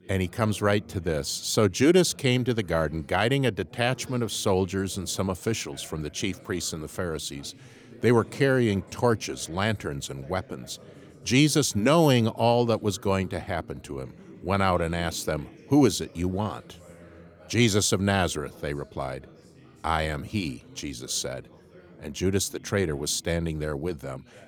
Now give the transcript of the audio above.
And he comes right to this. So Judas came to the garden, guiding a detachment of soldiers and some officials from the chief priests and the Pharisees. They were carrying torches, lanterns, and weapons. Jesus, knowing all that was going to happen to him, went out and asked them, Who is it you want? Jesus of Nazareth, they replied. I am he, Jesus said. And Judas the traitor was standing there with them.